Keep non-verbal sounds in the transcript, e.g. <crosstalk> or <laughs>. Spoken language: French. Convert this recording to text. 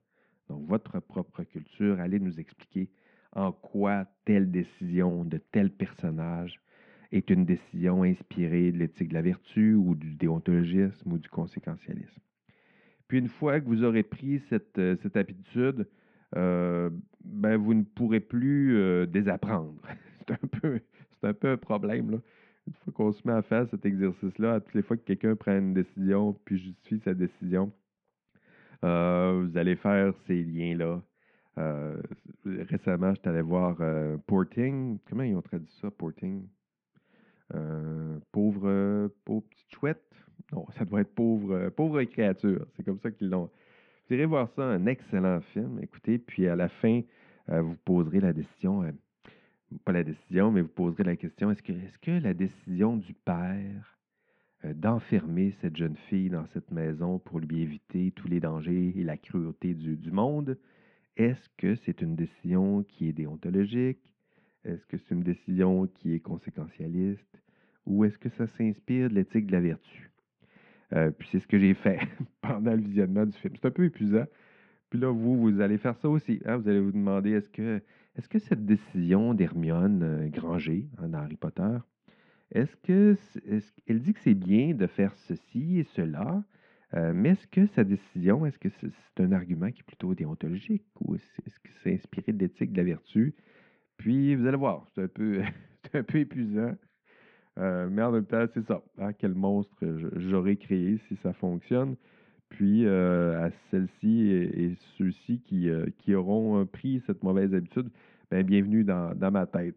Donc, votre propre culture, allez nous expliquer. En quoi telle décision de tel personnage est une décision inspirée de l'éthique de la vertu ou du déontologisme ou du conséquentialisme. Puis, une fois que vous aurez pris cette, cette aptitude, euh, ben vous ne pourrez plus euh, désapprendre. <laughs> c'est, un peu, c'est un peu un problème. Là. Une fois qu'on se met à faire cet exercice-là, à toutes les fois que quelqu'un prend une décision puis justifie sa décision, euh, vous allez faire ces liens-là. Euh, récemment, je suis voir euh, Porting. Comment ils ont traduit ça, Porting euh, pauvre, pauvre petite chouette Non, ça doit être pauvre, pauvre créature. C'est comme ça qu'ils l'ont. Vous irez voir ça, un excellent film. Écoutez, puis à la fin, euh, vous poserez la décision. Euh, pas la décision, mais vous poserez la question est-ce que, est-ce que la décision du père euh, d'enfermer cette jeune fille dans cette maison pour lui éviter tous les dangers et la cruauté du, du monde est-ce que c'est une décision qui est déontologique? Est-ce que c'est une décision qui est conséquentialiste Ou est-ce que ça s'inspire de l'éthique de la vertu? Euh, puis c'est ce que j'ai fait <laughs> pendant le visionnement du film. C'est un peu épuisant. Puis là, vous, vous allez faire ça aussi. Hein? Vous allez vous demander, est-ce que, est-ce que cette décision d'Hermione euh, Granger, en hein, Harry Potter, est-ce, que est-ce qu'elle dit que c'est bien de faire ceci et cela? Euh, mais est-ce que sa décision, est-ce que c'est, c'est un argument qui est plutôt déontologique ou est-ce que c'est inspiré de l'éthique, de la vertu? Puis vous allez voir, c'est un peu, <laughs> c'est un peu épuisant. Mais en même temps, c'est ça. Hein, quel monstre j'aurais créé si ça fonctionne. Puis euh, à celle-ci et, et ceux-ci qui, euh, qui auront pris cette mauvaise habitude, ben, bienvenue dans, dans ma